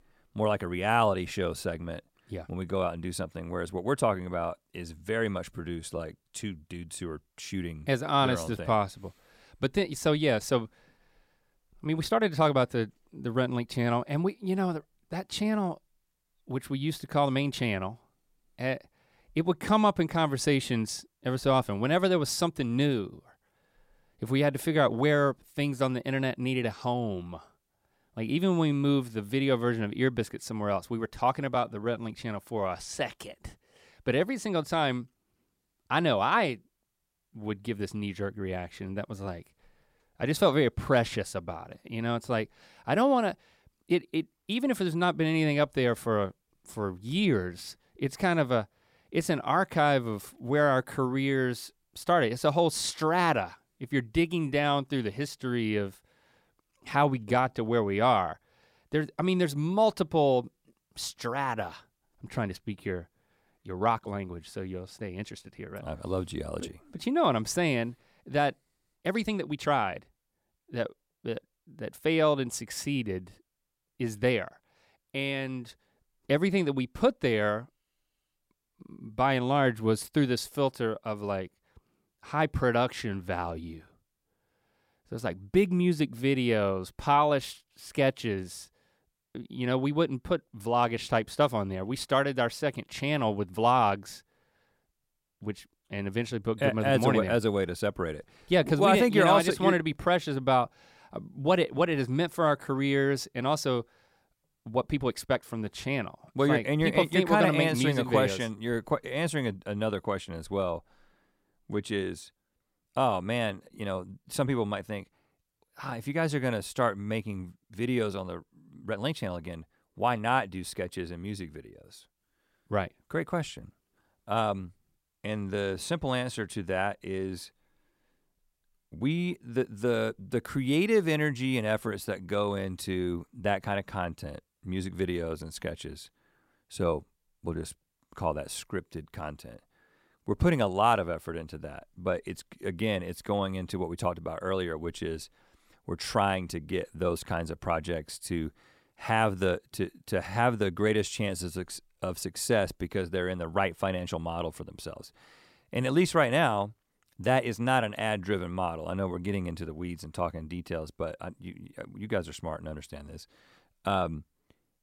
more like a reality show segment yeah. when we go out and do something whereas what we're talking about is very much produced like two dudes who are shooting as honest their own as thing. possible but then so yeah so i mean we started to talk about the, the rent and link channel and we you know the, that channel which we used to call the main channel it, it would come up in conversations ever so often whenever there was something new if we had to figure out where things on the internet needed a home like even when we moved the video version of Ear Biscuit somewhere else, we were talking about the Rhett and Link channel for a second. But every single time, I know I would give this knee-jerk reaction. That was like I just felt very precious about it. You know, it's like I don't want to. It it even if there's not been anything up there for for years, it's kind of a it's an archive of where our careers started. It's a whole strata. If you're digging down through the history of how we got to where we are. There's, I mean, there's multiple strata. I'm trying to speak your, your rock language so you'll stay interested here, right? I love geology. But, but you know what I'm saying that everything that we tried that, that, that failed and succeeded is there. And everything that we put there, by and large, was through this filter of like high production value. It's like big music videos, polished sketches. You know, we wouldn't put vlogish type stuff on there. We started our second channel with vlogs, which and eventually put a- them as a way to separate it. Yeah, because well, we I, I just you're... wanted to be precious about what it what it has meant for our careers and also what people expect from the channel. Well, you're, like, and you're, you're, you're kind of answering, qu- answering a question. You're answering another question as well, which is. Oh man, you know some people might think ah, if you guys are going to start making videos on the Rhett and Link channel again, why not do sketches and music videos? Right. Great question. Um, and the simple answer to that is, we the the the creative energy and efforts that go into that kind of content, music videos and sketches. So we'll just call that scripted content. We're putting a lot of effort into that, but it's again, it's going into what we talked about earlier, which is we're trying to get those kinds of projects to have the to, to have the greatest chances of success because they're in the right financial model for themselves. And at least right now, that is not an ad driven model. I know we're getting into the weeds and talking details, but you you guys are smart and understand this. Um,